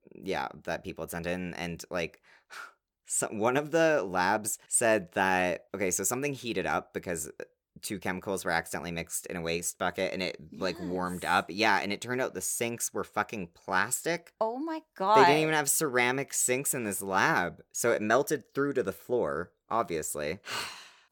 yeah that people had sent in and like some, one of the labs said that okay so something heated up because two chemicals were accidentally mixed in a waste bucket and it yes. like warmed up yeah and it turned out the sinks were fucking plastic oh my god they didn't even have ceramic sinks in this lab so it melted through to the floor obviously